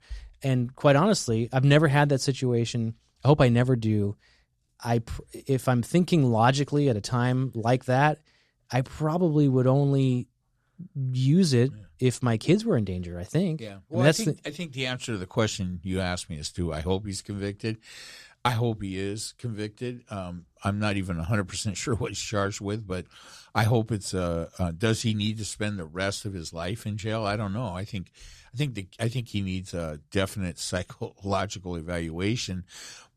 And quite honestly, I've never had that situation. I hope I never do. I if I'm thinking logically at a time like that, I probably would only. Use it if my kids were in danger, I think. Yeah. Well, I, think the- I think the answer to the question you asked me is do I hope he's convicted? I hope he is convicted. Um, I'm not even 100 percent sure what he's charged with, but I hope it's a. Uh, uh, does he need to spend the rest of his life in jail? I don't know. I think, I think the I think he needs a definite psychological evaluation,